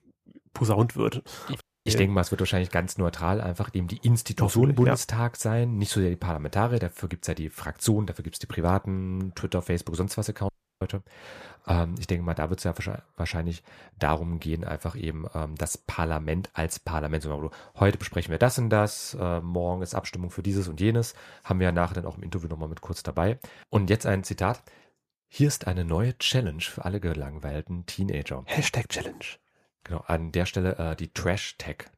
posaunt wird. denke, ich denke mal, es wird wahrscheinlich ganz neutral einfach eben die Institution Bundestag ja. sein, nicht so sehr die Parlamentarier, dafür gibt es ja die Fraktionen, dafür gibt es die privaten Twitter, Facebook, sonst was Accounts Leute. Ich denke mal, da wird es ja wahrscheinlich darum gehen, einfach eben das Parlament als Parlament zu Heute besprechen wir das und das, morgen ist Abstimmung für dieses und jenes, haben wir ja nachher dann auch im Interview nochmal mit kurz dabei. Und jetzt ein Zitat, hier ist eine neue Challenge für alle gelangweilten Teenager. Hashtag Challenge. Genau, an der Stelle äh, die Trash-Tag